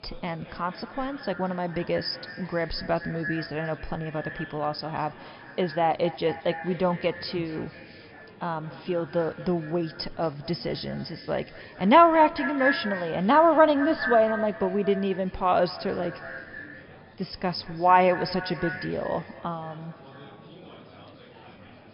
and consequence like one of my biggest grips about the movies that i know plenty of other people also have is that it just like we don't get to um, feel the the weight of decisions it's like and now we're acting emotionally and now we're running this way and I'm like but we didn't even pause to like discuss why it was such a big deal um